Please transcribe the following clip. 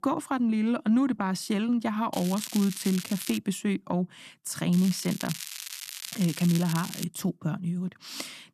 gå fra den lille, og nu er det bare sjældent, jeg har overskud til cafébesøg og træningscenter. Camilla har to børn i øvrigt.